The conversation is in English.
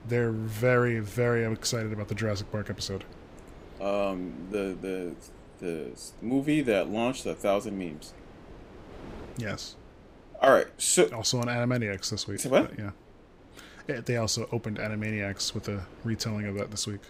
They're very, very excited about the Jurassic Park episode. Um the the the movie that launched a thousand memes. Yes. All right. So, also on Animaniacs this week. So what? Yeah. It, they also opened Animaniacs with a retelling of that this week.